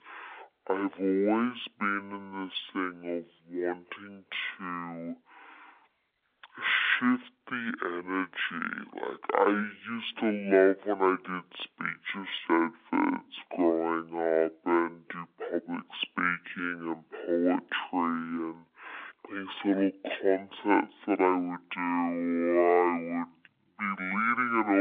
I've always been in this thing of wanting to Shift the energy. Like, I used to love when I did speech at edwards growing up and do public speaking and poetry and these little concerts that I would do, or I would be leading an